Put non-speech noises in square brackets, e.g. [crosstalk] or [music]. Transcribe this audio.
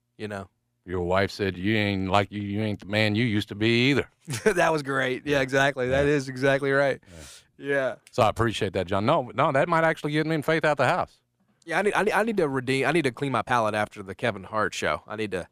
You know. Your wife said you ain't like you. you ain't the man you used to be either. [laughs] that was great. Yeah, yeah exactly. Yeah. That is exactly right. Yeah. yeah. So I appreciate that, John. No, no, that might actually get me in faith out the house. Yeah, I need, I need, I need to redeem. I need to clean my palate after the Kevin Hart show. I need to.